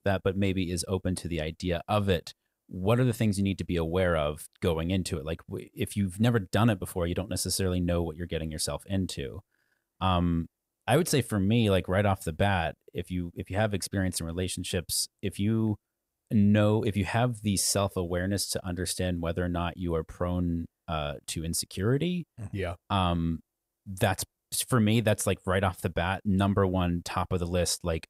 that, but maybe is open to the idea of it, what are the things you need to be aware of going into it? Like if you've never done it before, you don't necessarily know what you're getting yourself into. Um, i would say for me like right off the bat if you if you have experience in relationships if you know if you have the self-awareness to understand whether or not you are prone uh, to insecurity yeah um that's for me that's like right off the bat number one top of the list like